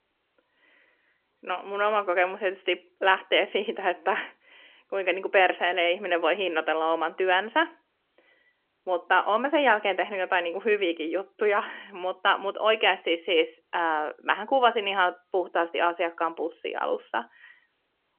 No, mun oma kokemus tietysti lähtee siitä, että kuinka niin kuin perseilee ihminen voi hinnoitella oman työnsä. Mutta olen sen jälkeen tehnyt jotain niin hyviäkin juttuja. Mutta, mutta oikeasti siis, vähän äh, kuvasin ihan puhtaasti asiakkaan pussin